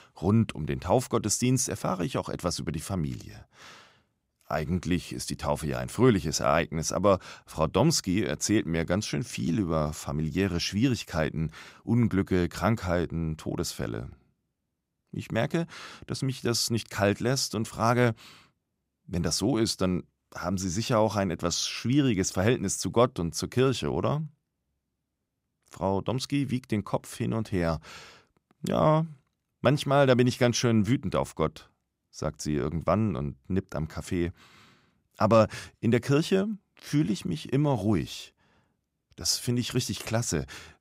rund um den Taufgottesdienst erfahre ich auch etwas über die Familie. Eigentlich ist die Taufe ja ein fröhliches Ereignis, aber Frau Domski erzählt mir ganz schön viel über familiäre Schwierigkeiten, Unglücke, Krankheiten, Todesfälle. Ich merke, dass mich das nicht kalt lässt und frage: Wenn das so ist, dann haben Sie sicher auch ein etwas schwieriges Verhältnis zu Gott und zur Kirche oder? Frau Domski wiegt den Kopf hin und her: Ja, manchmal da bin ich ganz schön wütend auf Gott sagt sie irgendwann und nippt am Kaffee. Aber in der Kirche fühle ich mich immer ruhig. Das finde ich richtig klasse,